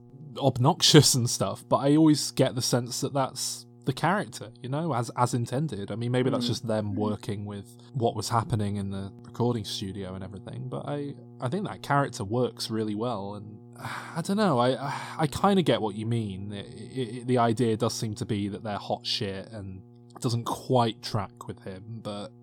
obnoxious and stuff but i always get the sense that that's the character, you know, as as intended. I mean, maybe mm-hmm. that's just them working with what was happening in the recording studio and everything. But I I think that character works really well, and I don't know. I I, I kind of get what you mean. It, it, it, the idea does seem to be that they're hot shit, and doesn't quite track with him. But